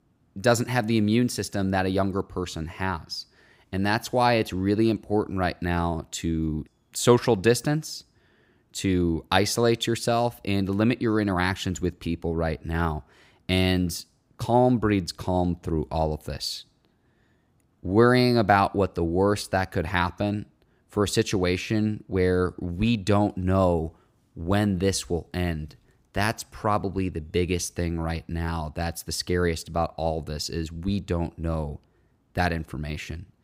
doesn't have the immune system that a younger person has and that's why it's really important right now to social distance to isolate yourself and to limit your interactions with people right now and calm breeds calm through all of this worrying about what the worst that could happen for a situation where we don't know when this will end that's probably the biggest thing right now. That's the scariest about all this is we don't know that information.